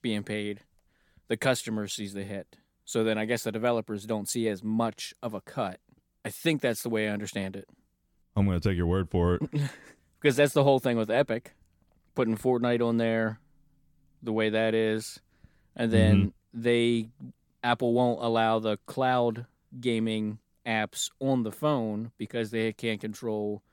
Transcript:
being paid. The customer sees the hit. So then I guess the developers don't see as much of a cut. I think that's the way I understand it. I'm going to take your word for it. Because that's the whole thing with Epic putting Fortnite on there the way that is. And then mm-hmm. they, Apple won't allow the cloud gaming apps on the phone because they can't control